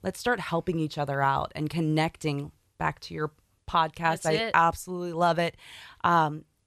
Let's start helping each other out and connecting back to your podcast. That's I it. absolutely love it. Um,